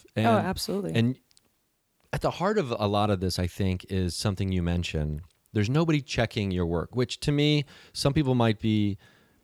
Oh, absolutely. And at the heart of a lot of this, I think, is something you mentioned. There's nobody checking your work, which to me, some people might be